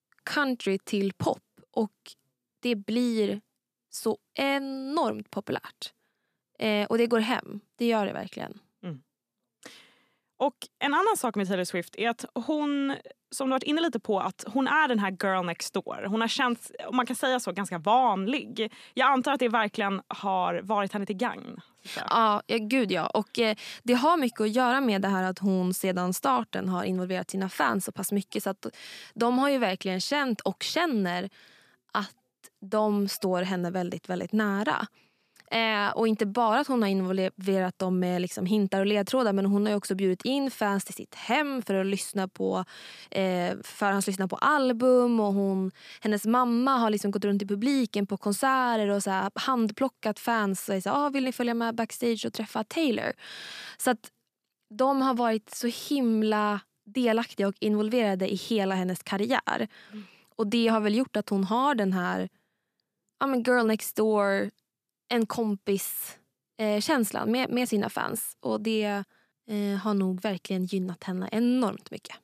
country till pop. Och Det blir så enormt populärt. Eh, och det går hem, det gör det verkligen. Och en annan sak med Taylor Swift är att hon som du har lite på, att hon varit inne är den här girl next door. Hon har känts ganska vanlig. Jag antar att det verkligen har varit henne till Ja, Gud, ja. Och det har mycket att göra med det här att hon sedan starten har involverat sina fans så pass mycket. Så att de har ju verkligen känt, och känner, att de står henne väldigt, väldigt nära. Eh, och inte bara att Hon har involverat dem med liksom hintar och ledtrådar men hon har ju också bjudit in fans till sitt hem för att lyssna på eh, för att hans lyssna på album. och hon, Hennes mamma har liksom gått runt i publiken på konserter och så här handplockat fans. och och Vill ni följa med backstage och träffa Taylor? Så att De har varit så himla delaktiga och involverade i hela hennes karriär. Mm. Och Det har väl gjort att hon har den här I'm a girl next door en kompis-känsla med sina fans. Och Det har nog verkligen gynnat henne enormt mycket.